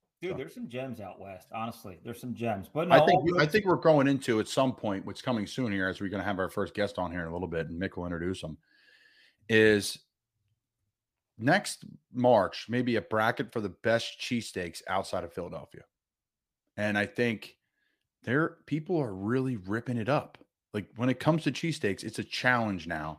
Dude, so. there's some gems out west, honestly. There's some gems, but I think over- I think we're going into at some point what's coming soon here. As we're going to have our first guest on here in a little bit, and Mick will introduce them. Is next March maybe a bracket for the best cheesesteaks outside of Philadelphia? And I think there people are really ripping it up. Like when it comes to cheesesteaks, it's a challenge now.